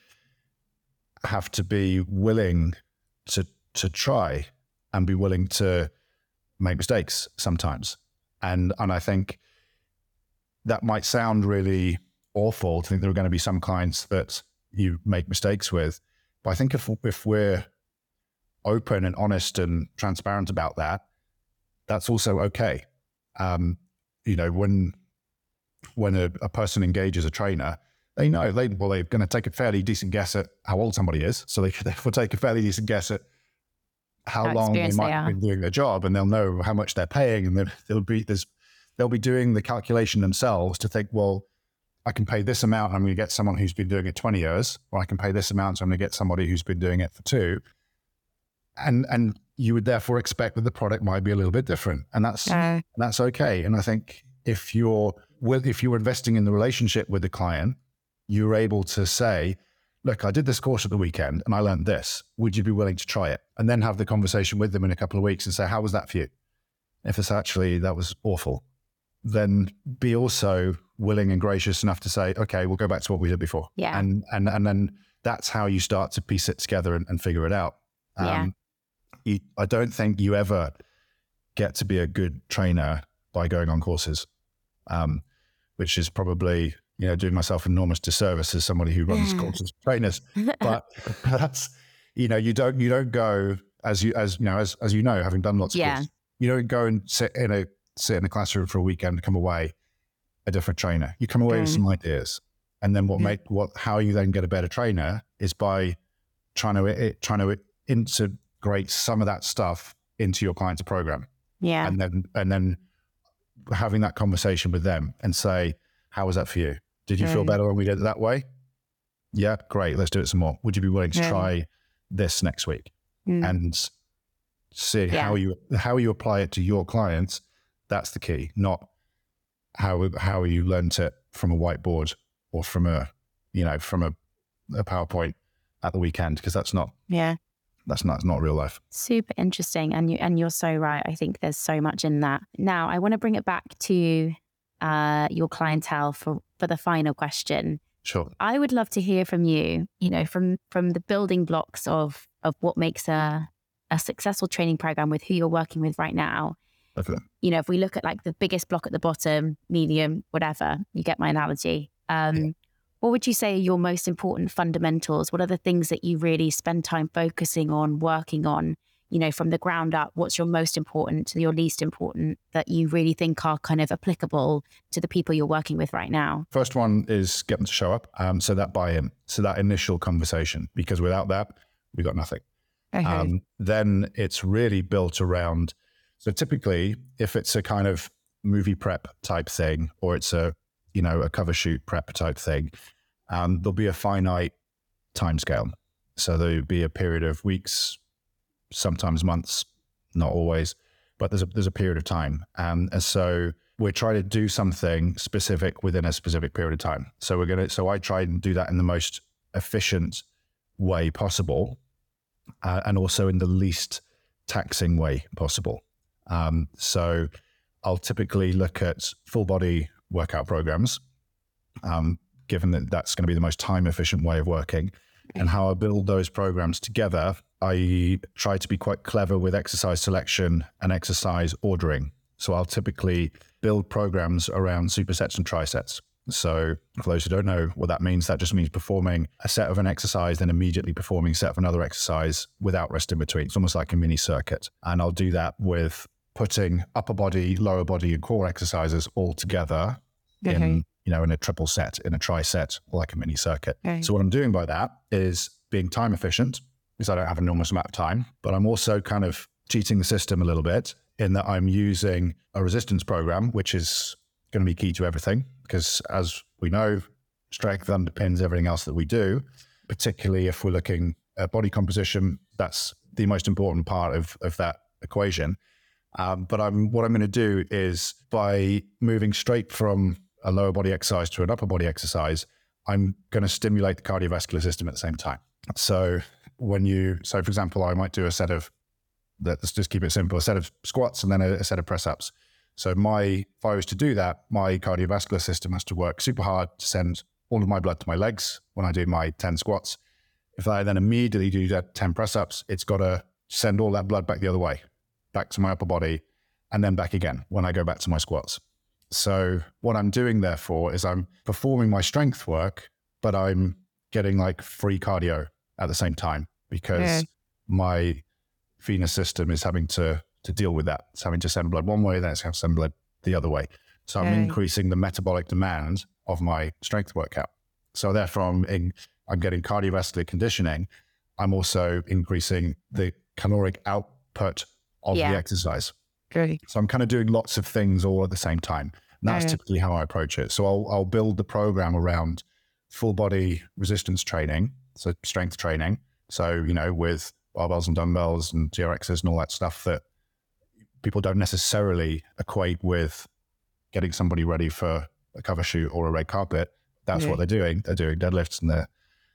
have to be willing to to try and be willing to make mistakes sometimes. And and I think. That might sound really awful to think there are going to be some clients that you make mistakes with, but I think if, if we're open and honest and transparent about that, that's also okay. Um, you know, when when a, a person engages a trainer, they know they well they're going to take a fairly decent guess at how old somebody is, so they, they will take a fairly decent guess at how that long they might be doing their job, and they'll know how much they're paying, and there'll be there's. They'll be doing the calculation themselves to think, well, I can pay this amount I'm gonna get someone who's been doing it 20 years, or I can pay this amount so I'm gonna get somebody who's been doing it for two. And and you would therefore expect that the product might be a little bit different. And that's uh-huh. that's okay. And I think if you're with, if you were investing in the relationship with the client, you're able to say, look, I did this course at the weekend and I learned this. Would you be willing to try it? And then have the conversation with them in a couple of weeks and say, How was that for you? If it's actually, that was awful then be also willing and gracious enough to say, okay, we'll go back to what we did before. Yeah. And and and then that's how you start to piece it together and, and figure it out. Um yeah. you, I don't think you ever get to be a good trainer by going on courses. Um, which is probably, you know, doing myself enormous disservice as somebody who runs yeah. courses trainers. But that's you know, you don't you don't go as you as you know as as you know, having done lots yeah. of course, you don't go and sit in a sit in the classroom for a weekend and come away a different trainer you come away mm. with some ideas and then what mm. make what how you then get a better trainer is by trying to mm. it, trying to integrate some of that stuff into your client's program yeah and then and then having that conversation with them and say how was that for you did you mm. feel better when we did it that way yeah great let's do it some more would you be willing to mm. try this next week mm. and see yeah. how you how you apply it to your clients that's the key, not how, how you learnt it from a whiteboard or from a you know from a, a PowerPoint at the weekend because that's not yeah that's not, it's not real life. Super interesting and, you, and you're so right. I think there's so much in that. Now I want to bring it back to uh, your clientele for, for the final question. Sure. I would love to hear from you you know from from the building blocks of, of what makes a, a successful training program with who you're working with right now. Like you know, if we look at like the biggest block at the bottom, medium, whatever, you get my analogy. Um, yeah. What would you say are your most important fundamentals? What are the things that you really spend time focusing on, working on, you know, from the ground up? What's your most important to your least important that you really think are kind of applicable to the people you're working with right now? First one is getting to show up. Um, so that buy-in, so that initial conversation, because without that, we got nothing. Okay. Um, then it's really built around so typically, if it's a kind of movie prep type thing, or it's a you know a cover shoot prep type thing, um, there'll be a finite time scale. So there'll be a period of weeks, sometimes months, not always, but there's a there's a period of time, um, and so we're trying to do something specific within a specific period of time. So we're gonna, so I try and do that in the most efficient way possible, uh, and also in the least taxing way possible. Um, so, I'll typically look at full body workout programs, um, given that that's going to be the most time efficient way of working. And how I build those programs together, I try to be quite clever with exercise selection and exercise ordering. So, I'll typically build programs around supersets and trisets. So, for those who don't know what that means, that just means performing a set of an exercise, then immediately performing a set of another exercise without rest in between. It's almost like a mini circuit. And I'll do that with putting upper body, lower body, and core exercises all together okay. in you know, in a triple set, in a tri-set, like a mini circuit. Okay. So what I'm doing by that is being time efficient, because I don't have an enormous amount of time, but I'm also kind of cheating the system a little bit in that I'm using a resistance program, which is gonna be key to everything, because as we know, strength underpins everything else that we do, particularly if we're looking at body composition, that's the most important part of, of that equation. Um, but I'm, what I'm going to do is by moving straight from a lower body exercise to an upper body exercise, I'm going to stimulate the cardiovascular system at the same time. So when you so for example, I might do a set of let's just keep it simple, a set of squats and then a, a set of press-ups. So my, if I was to do that, my cardiovascular system has to work super hard to send all of my blood to my legs when I do my 10 squats. If I then immediately do that 10 press-ups, it's got to send all that blood back the other way. Back to my upper body and then back again when i go back to my squats so what i'm doing therefore is i'm performing my strength work but i'm getting like free cardio at the same time because okay. my venous system is having to to deal with that it's having to send blood one way then it's going to send blood the other way so okay. i'm increasing the metabolic demand of my strength workout so therefore i'm, in, I'm getting cardiovascular conditioning i'm also increasing the caloric output of yeah. the exercise. Really. So I'm kind of doing lots of things all at the same time. And that's oh, yeah. typically how I approach it. So I'll, I'll build the program around full body resistance training, so strength training. So, you know, with barbells and dumbbells and TRXs and all that stuff that people don't necessarily equate with getting somebody ready for a cover shoot or a red carpet. That's yeah. what they're doing. They're doing deadlifts and